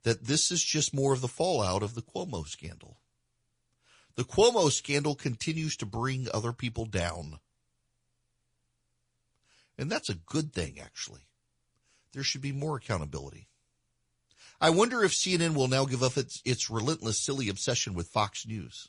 That this is just more of the fallout of the Cuomo scandal. The Cuomo scandal continues to bring other people down. And that's a good thing, actually. There should be more accountability. I wonder if CNN will now give up its, its relentless, silly obsession with Fox News.